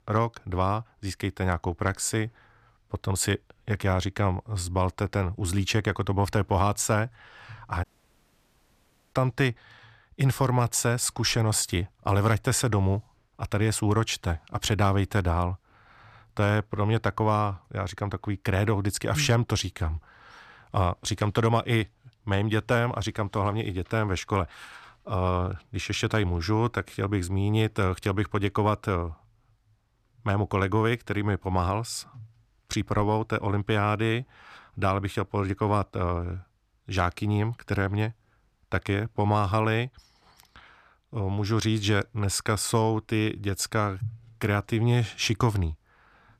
rok, dva, získejte nějakou praxi, potom si, jak já říkám, zbalte ten uzlíček, jako to bylo v té pohádce, a jděte tam ty informace, zkušenosti, ale vraťte se domů a tady je zúročte a předávejte dál. To je pro mě taková, já říkám takový krédo vždycky a všem to říkám. A říkám to doma i mým dětem a říkám to hlavně i dětem ve škole. Když ještě tady můžu, tak chtěl bych zmínit, chtěl bych poděkovat mému kolegovi, který mi pomáhal s přípravou té olympiády. Dále bych chtěl poděkovat žákyním, které mě také pomáhaly. Můžu říct, že dneska jsou ty děcka kreativně šikovní.